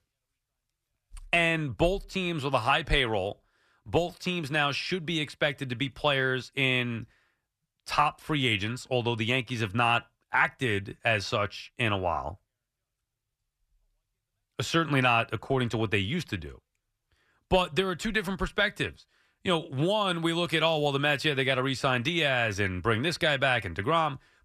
and both teams with a high payroll. Both teams now should be expected to be players in top free agents, although the Yankees have not acted as such in a while. Certainly not according to what they used to do. But there are two different perspectives. You know, one, we look at, all oh, well, the Mets, yeah, they got to resign Diaz and bring this guy back and DeGrom.